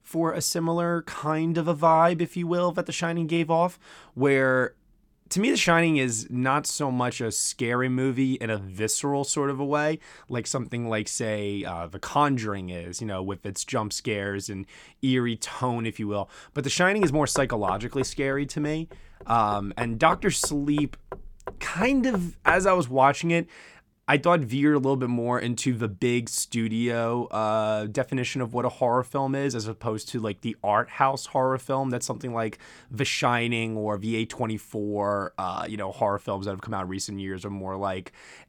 for a similar kind of a vibe, if you will, that The Shining gave off, where. To me, The Shining is not so much a scary movie in a visceral sort of a way, like something like, say, uh, The Conjuring is, you know, with its jump scares and eerie tone, if you will. But The Shining is more psychologically scary to me. Um, and Dr. Sleep, kind of, as I was watching it, I thought veer a little bit more into the big studio uh, definition of what a horror film is as opposed to like the art house horror film. That's something like The Shining or VA 24, uh, you know, horror films that have come out in recent years are more like.